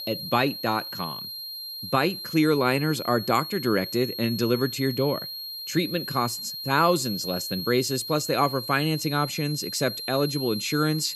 at Bite.com. Bite clear liners are doctor-directed and delivered to your door. Treatment costs thousands less than braces. Plus, they offer financing options, accept eligible insurance,